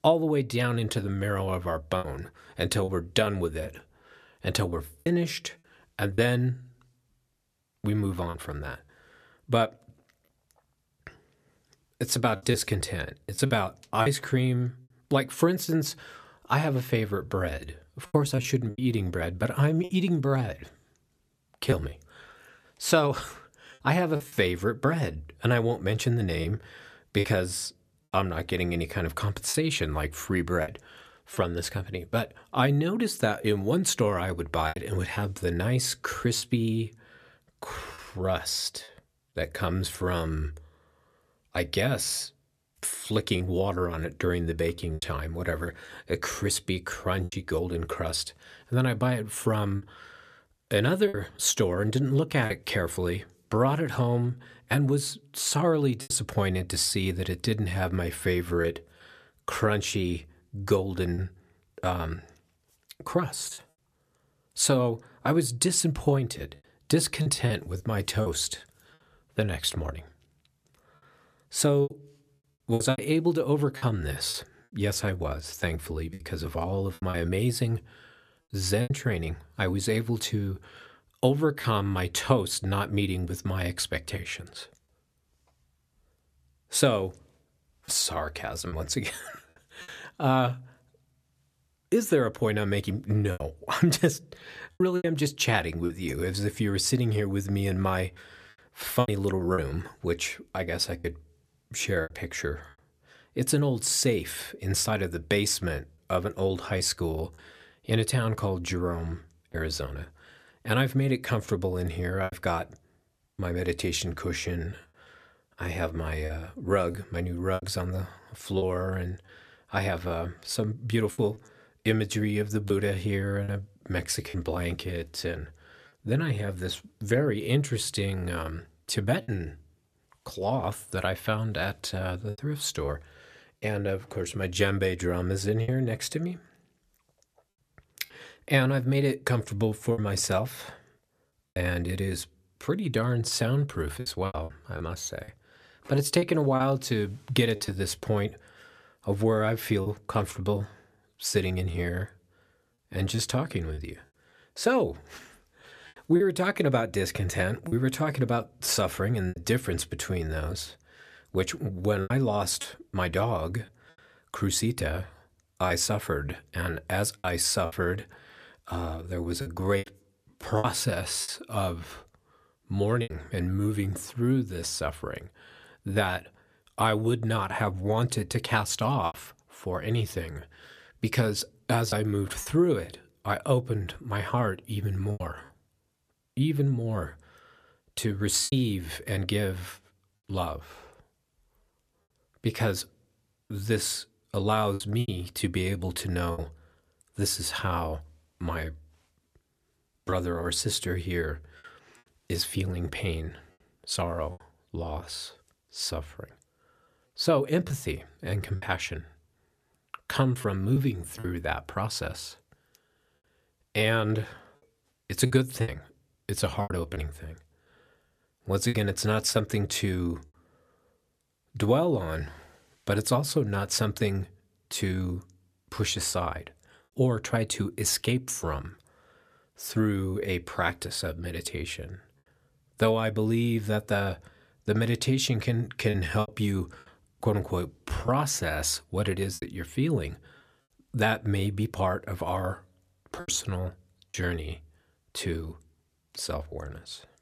All the way down into the marrow of our bone until we're done with it, until we're finished, and then we move on from that. But it's about discontent. It's about ice cream. Like, for instance, I have a favorite bread. Of course, I shouldn't be eating bread, but I'm eating bread. Kill me. So I have a favorite bread, and I won't mention the name because I'm not getting any kind of compensation like free bread from this company. But I noticed that in one store, I would buy it and would have the nice, crispy crust that comes from, I guess, flicking water on it during the baking time, whatever, a crispy, crunchy, golden crust. And then I buy it from another store and didn't look at it carefully, brought it home and was sorely disappointed to see that it didn't have my favorite crunchy golden um, crust so i was disappointed discontent with my toast the next morning so was i able to overcome this yes i was thankfully because of all of my amazing zen training i was able to overcome my toast not meeting with my expectations so sarcasm once again uh, is there a point i'm making no i'm just really i'm just chatting with you as if you were sitting here with me in my funny little room which i guess i could share a picture it's an old safe inside of the basement of an old high school in a town called jerome arizona and I've made it comfortable in here. I've got my meditation cushion. I have my uh, rug, my new rugs on the floor. And I have uh, some beautiful imagery of the Buddha here and a Mexican blanket. And then I have this very interesting um, Tibetan cloth that I found at uh, the thrift store. And of course, my djembe drum is in here next to me and i've made it comfortable for myself, and it is pretty darn soundproof as well, i must say. but it's taken a while to get it to this point of where i feel comfortable sitting in here and just talking with you. so we were talking about discontent, we were talking about suffering and the difference between those, which when i lost my dog, crusita, i suffered, and as i suffered, uh, there was a great process of mourning and moving through this suffering that I would not have wanted to cast off for anything. Because as I moved through it, I opened my heart even more, even more to receive and give love. Because this allows me to be able to know this is how. My brother or sister here is feeling pain, sorrow, loss, suffering. So, empathy and compassion come from moving through that process. And it's a good thing, it's a heart opening thing. Once again, it's not something to dwell on, but it's also not something to push aside or try to escape from through a practice of meditation though i believe that the the meditation can can help you quote unquote process what it is that you're feeling that may be part of our personal journey to self-awareness